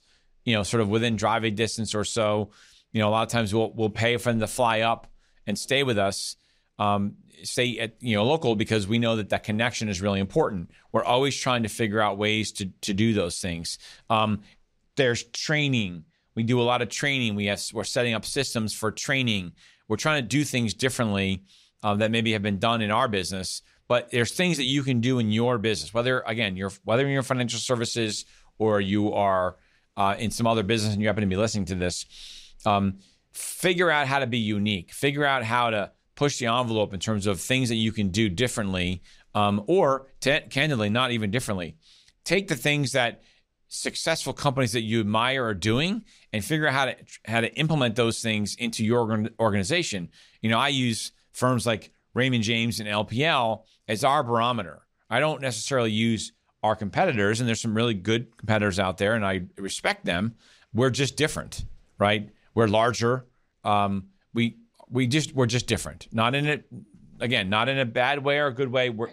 you know, sort of within driving distance or so, you know, a lot of times we'll we'll pay for them to fly up and stay with us um, stay at you know local because we know that that connection is really important we're always trying to figure out ways to, to do those things um, there's training we do a lot of training we are setting up systems for training we're trying to do things differently uh, that maybe have been done in our business but there's things that you can do in your business whether again you whether you're in financial services or you are uh, in some other business and you happen to be listening to this um, Figure out how to be unique. Figure out how to push the envelope in terms of things that you can do differently, um, or t- candidly, not even differently. Take the things that successful companies that you admire are doing, and figure out how to how to implement those things into your organization. You know, I use firms like Raymond James and LPL as our barometer. I don't necessarily use our competitors, and there's some really good competitors out there, and I respect them. We're just different, right? We're larger. Um, we we just are just different. Not in it again. Not in a bad way or a good way.